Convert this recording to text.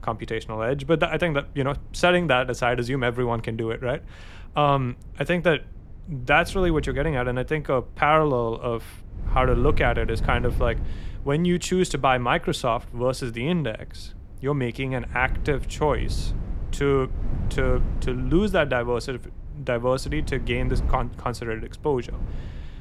computational edge. But th- I think that you know, setting that aside, I assume everyone can do it, right? Um, I think that that's really what you're getting at. And I think a parallel of how to look at it is kind of like when you choose to buy Microsoft versus the index, you're making an active choice to to to lose that diversity diversity to gain this con- concentrated exposure.